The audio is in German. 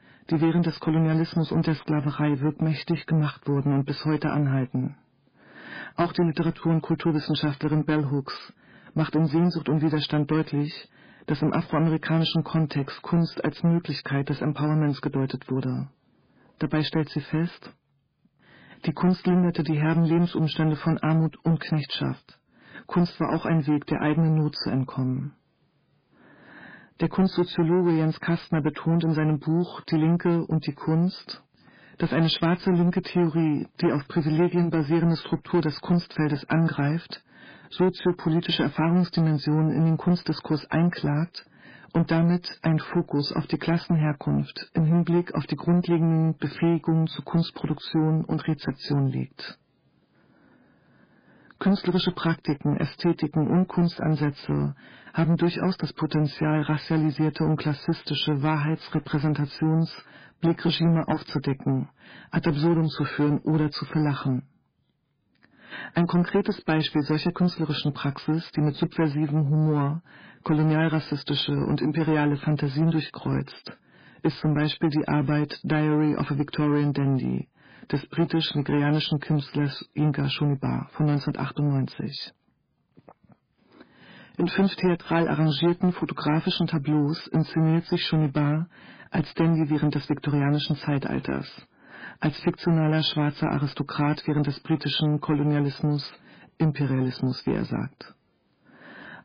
die während des Kolonialismus und der Sklaverei wirkmächtig gemacht wurden und bis heute anhalten. Auch die Literatur- und Kulturwissenschaftlerin Bell Hooks macht in Sehnsucht und Widerstand deutlich, dass im afroamerikanischen Kontext Kunst als Möglichkeit des Empowerments gedeutet wurde. Dabei stellt sie fest, die Kunst linderte die herben Lebensumstände von Armut und Knechtschaft. Kunst war auch ein Weg, der eigenen Not zu entkommen. Der Kunstsoziologe Jens Kastner betont in seinem Buch Die Linke und die Kunst, dass eine schwarze linke Theorie, die auf Privilegien basierende Struktur des Kunstfeldes angreift, soziopolitische Erfahrungsdimensionen in den Kunstdiskurs einklagt und damit einen Fokus auf die Klassenherkunft im Hinblick auf die grundlegenden Befähigungen zur Kunstproduktion und Rezeption legt. Künstlerische Praktiken, Ästhetiken und Kunstansätze haben durchaus das Potenzial, rassialisierte und klassistische Wahrheitsrepräsentationsblickregime aufzudecken, ad absurdum zu führen oder zu verlachen. Ein konkretes Beispiel solcher künstlerischen Praxis, die mit subversivem Humor kolonialrassistische und imperiale Fantasien durchkreuzt, ist zum Beispiel die Arbeit »Diary of a Victorian Dandy« des britisch nigerianischen Künstlers Inka Shonibar von 1998. In fünf theatral arrangierten fotografischen Tableaus inszeniert sich Shonibar als Dandy während des viktorianischen Zeitalters, als fiktionaler schwarzer Aristokrat während des britischen Kolonialismus, Imperialismus, wie er sagt.